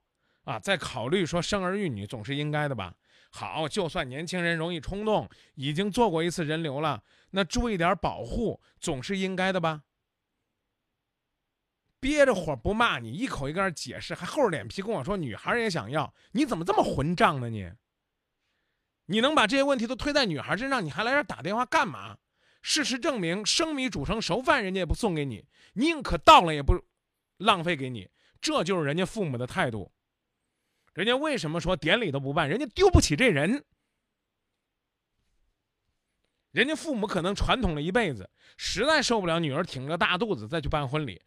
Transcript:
，啊，再考虑说生儿育女总是应该的吧。好，就算年轻人容易冲动，已经做过一次人流了，那注意点保护总是应该的吧。憋着火不骂你，一口一个解释，还厚着脸皮跟我说女孩也想要，你怎么这么混账呢你？你能把这些问题都推在女孩身上，你还来这打电话干嘛？事实证明，生米煮成熟饭，人家也不送给你，宁可倒了也不浪费给你。这就是人家父母的态度。人家为什么说典礼都不办？人家丢不起这人。人家父母可能传统了一辈子，实在受不了女儿挺着大肚子再去办婚礼